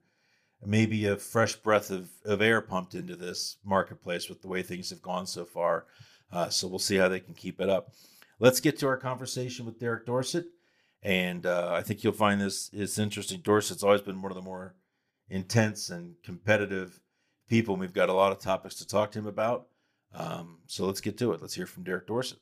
maybe a fresh breath of, of air pumped into this marketplace with the way things have gone so far. Uh, so we'll see how they can keep it up. Let's get to our conversation with Derek Dorsett, and uh, I think you'll find this it's interesting. Dorset's always been one of the more intense and competitive. People, and we've got a lot of topics to talk to him about. Um, so let's get to it. Let's hear from Derek Dorset.